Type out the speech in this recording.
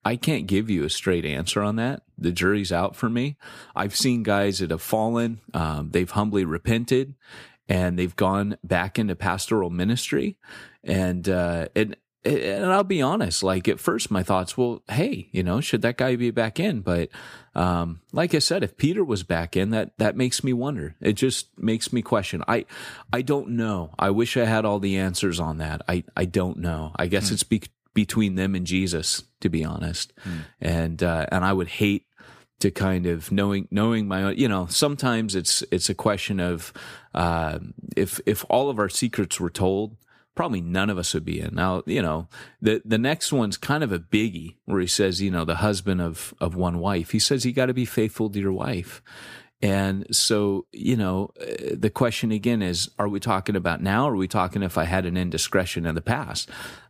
I can't give you a straight answer on that. The jury's out for me. I've seen guys that have fallen. Um, they've humbly repented and they've gone back into pastoral ministry. And uh, and. And I'll be honest. Like at first, my thoughts: Well, hey, you know, should that guy be back in? But, um, like I said, if Peter was back in, that that makes me wonder. It just makes me question. I, I don't know. I wish I had all the answers on that. I, I don't know. I guess mm. it's be, between them and Jesus, to be honest. Mm. And uh, and I would hate to kind of knowing knowing my own. You know, sometimes it's it's a question of uh, if if all of our secrets were told. Probably none of us would be in. Now you know the the next one's kind of a biggie, where he says, you know, the husband of of one wife. He says you got to be faithful to your wife, and so you know, the question again is, are we talking about now? Or are we talking if I had an indiscretion in the past?